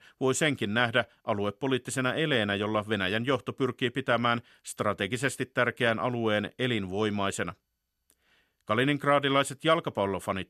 voi senkin nähdä aluepoliittisena eleenä, jolla Venäjän johto pyrkii pitämään strategisesti tärkeän alueen elinvoimaisena. Kaliningradilaiset jalkapallofanit